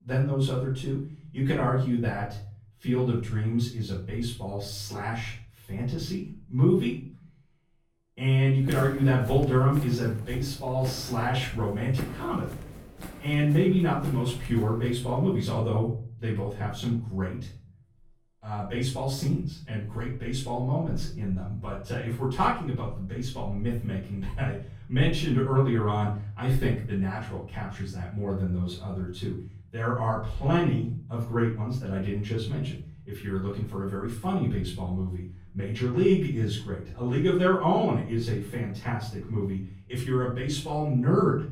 than those other two you could argue that field of dreams is a baseball slash fantasy movie and you could argue that bull durham is a baseball slash romantic comedy and maybe not the most pure baseball movies although they both have some great uh, baseball scenes and great baseball moments in them, but uh, if we're talking about the baseball myth making that I mentioned earlier on, I think the natural captures that more than those other two. There are plenty. Of great ones that I didn't just mention. If you're looking for a very funny baseball movie, Major League is great. A League of Their Own is a fantastic movie. If you're a baseball nerd